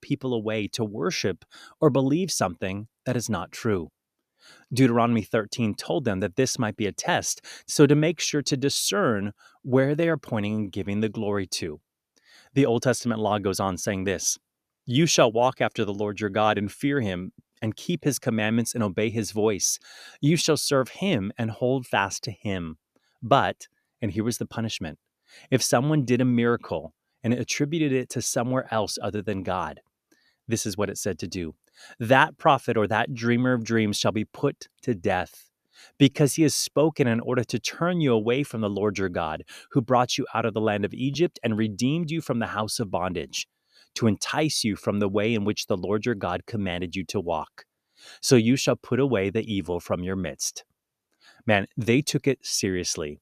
people away to worship or believe something that is not true. Deuteronomy 13 told them that this might be a test, so to make sure to discern where they are pointing and giving the glory to. The Old Testament law goes on saying this You shall walk after the Lord your God and fear him and keep his commandments and obey his voice. You shall serve him and hold fast to him. But, and here was the punishment if someone did a miracle and attributed it to somewhere else other than God, this is what it said to do that prophet or that dreamer of dreams shall be put to death because he has spoken in order to turn you away from the lord your god who brought you out of the land of egypt and redeemed you from the house of bondage to entice you from the way in which the lord your god commanded you to walk so you shall put away the evil from your midst man they took it seriously